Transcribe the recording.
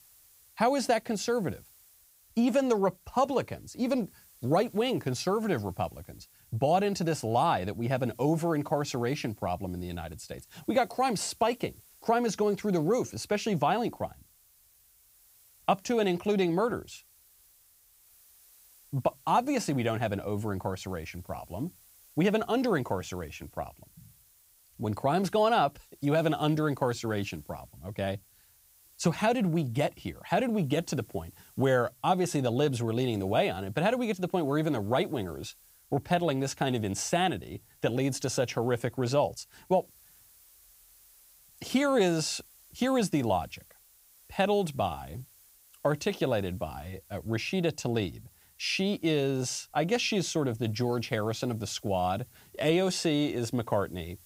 How is that conservative? Even the Republicans, even right wing conservative Republicans, bought into this lie that we have an over incarceration problem in the United States. We got crime spiking, crime is going through the roof, especially violent crime, up to and including murders. But obviously, we don't have an over-incarceration problem. We have an under-incarceration problem. When crime's gone up, you have an under-incarceration problem. Okay. So how did we get here? How did we get to the point where obviously the libs were leading the way on it? But how did we get to the point where even the right wingers were peddling this kind of insanity that leads to such horrific results? Well, here is, here is the logic, peddled by. Articulated by uh, Rashida Tlaib. She is, I guess she's sort of the George Harrison of the squad. AOC is McCartney.